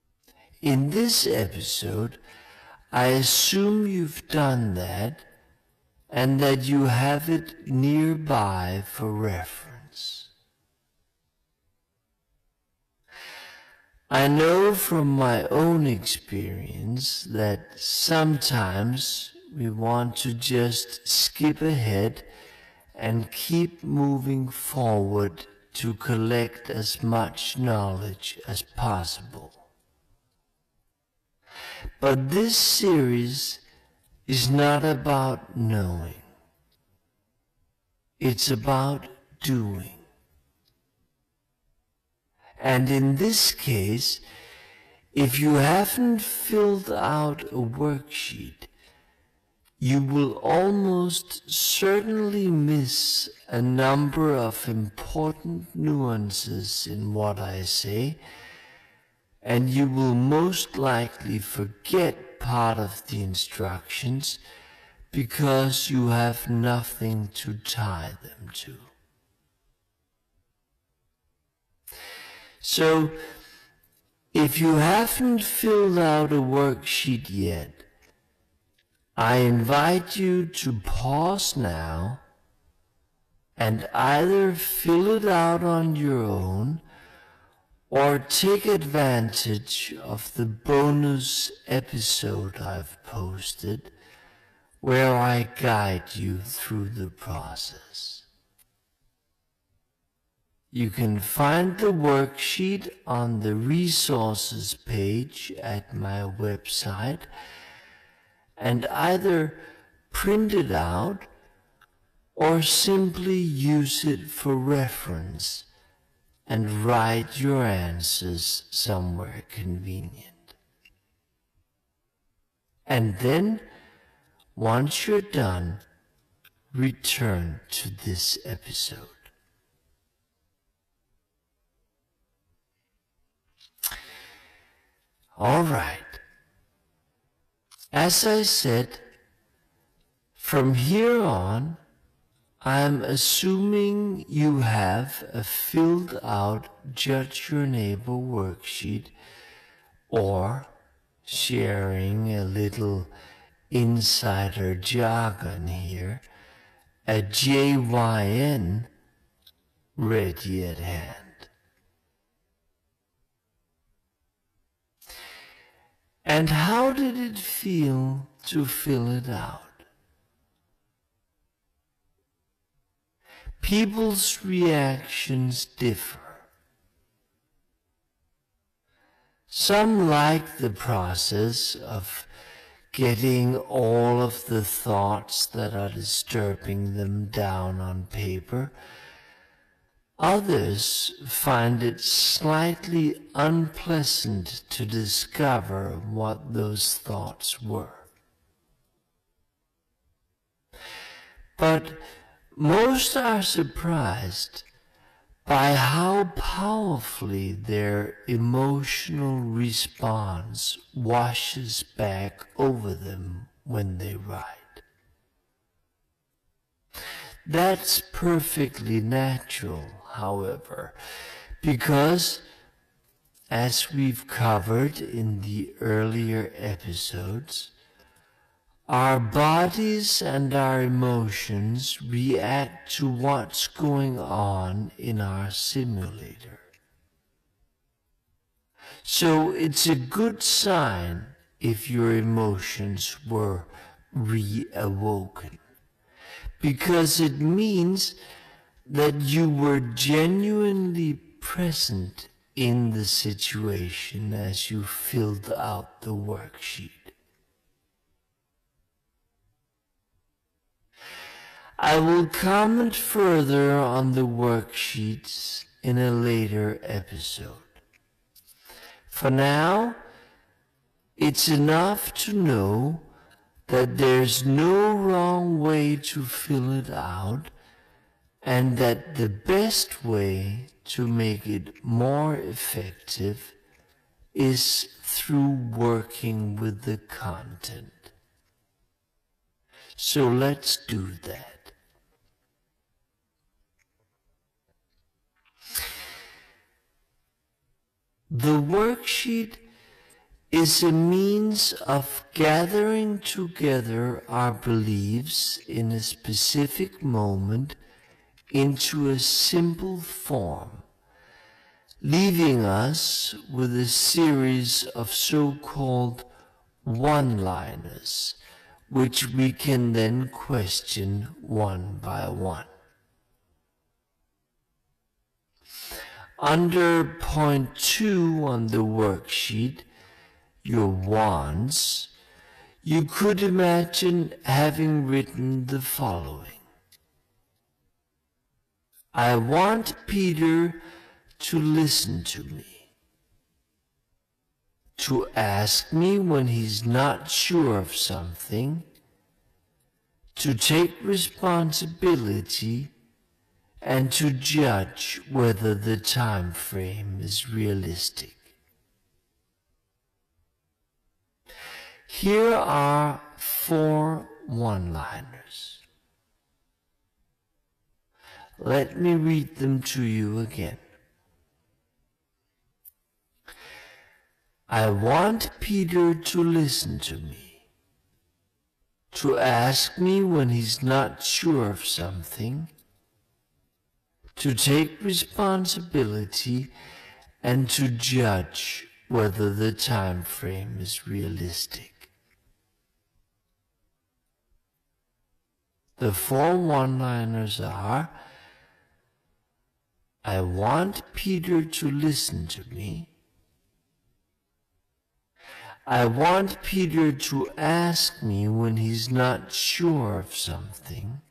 In this episode, I assume you've done that and that you have it nearby for reference. I know from my own experience that sometimes we want to just skip ahead and keep moving forward to collect as much knowledge as possible. But this series. Is not about knowing, it's about doing. And in this case, if you haven't filled out a worksheet, you will almost certainly miss a number of important nuances in what I say, and you will most likely forget part of the instructions because you have nothing to tie them to. So, if you haven't filled out a worksheet yet, I invite you to pause now and either fill it out on your own. Or take advantage of the bonus episode I've posted where I guide you through the process. You can find the worksheet on the resources page at my website and either print it out or simply use it for reference and write your answers somewhere convenient. And then, once you're done, return to this episode. All right. As I said, from here on, I am assuming you have a filled out Judge Your Neighbor worksheet, or, sharing a little insider jargon here, a JYN ready at hand. And how did it feel to fill it out? People's reactions differ. Some like the process of getting all of the thoughts that are disturbing them down on paper. Others find it slightly unpleasant to discover what those thoughts were. But most are surprised by how powerfully their emotional response washes back over them when they write. That's perfectly natural, however, because, as we've covered in the earlier episodes, our bodies and our emotions react to what's going on in our simulator. So it's a good sign if your emotions were reawoken, because it means that you were genuinely present in the situation as you filled out the worksheet. I will comment further on the worksheets in a later episode. For now, it's enough to know that there's no wrong way to fill it out and that the best way to make it more effective is through working with the content. So let's do that. The worksheet is a means of gathering together our beliefs in a specific moment into a simple form, leaving us with a series of so called one liners, which we can then question one by one. Under point two on the worksheet, your wants, you could imagine having written the following I want Peter to listen to me, to ask me when he's not sure of something, to take responsibility, and to judge whether the time frame is realistic. Here are four one liners. Let me read them to you again. I want Peter to listen to me, to ask me when he's not sure of something, to take responsibility, and to judge whether the time frame is realistic. The four one-liners are, I want Peter to listen to me. I want Peter to ask me when he's not sure of something.